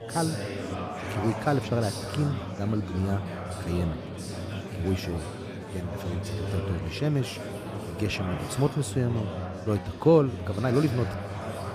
קל, שקירוי קל אפשר להתקין גם על בנייה קיימת. קירוי שמגן לפעמים קצת יותר טוב משמש, כן. מגשם עד עוצמות מסוימות, לא את הכל, הכוונה היא לא לבנות...